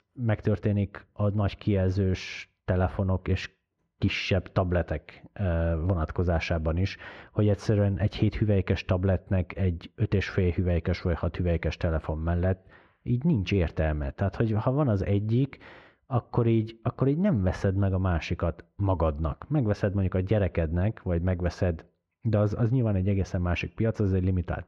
megtörténik a nagy kijelzős telefonok és kisebb tabletek vonatkozásában is, hogy egyszerűen egy hét hüvelykes tabletnek egy öt és fél hüvelykes vagy hat hüvelykes telefon mellett így nincs értelme. Tehát, hogy ha van az egyik, akkor így, akkor így nem veszed meg a másikat magadnak. Megveszed mondjuk a gyerekednek, vagy megveszed, de az, az nyilván egy egészen másik piac, az egy limitált